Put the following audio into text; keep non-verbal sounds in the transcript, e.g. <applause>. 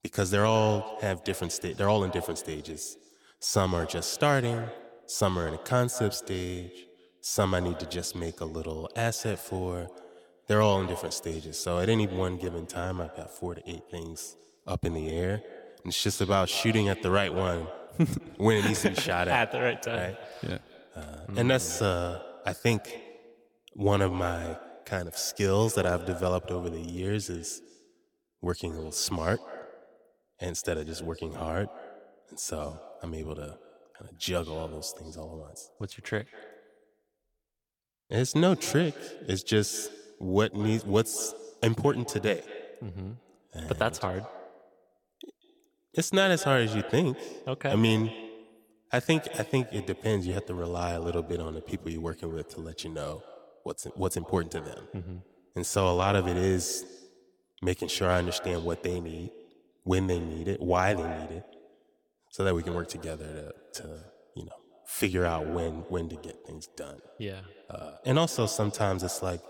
because they're all have different state they're all in different stages. Some are just starting, some are in a concept stage, some I need to just make a little asset for. They're all in different stages. So at any one given time, I've got four to eight things up in the air. And it's just about shooting at the right one. <laughs> when it needs to be shot at, <laughs> at the right time right? yeah uh, and mm-hmm. that's uh i think one of my kind of skills that i've developed over the years is working a little smart instead of just working hard and so i'm able to kind of juggle all those things all at once what's your trick It's no trick it's just what needs what's important today mm-hmm. but that's hard it's not as hard as you think. Okay. I mean, I think, I think it depends. You have to rely a little bit on the people you're working with to let you know what's, what's important to them. Mm-hmm. And so a lot of it is making sure I understand what they need, when they need it, why they need it so that we can work together to, to, you know, figure out when, when to get things done. Yeah. Uh, and also sometimes it's like,